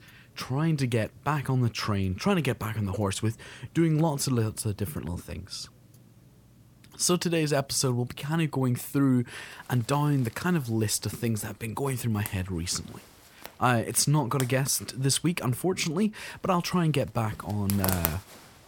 trying to get back on the train, trying to get back on the horse, with doing lots of lots of different little things. So today's episode will be kind of going through and down the kind of list of things that have been going through my head recently. Uh, it's not got a guest this week, unfortunately, but I'll try and get back on uh,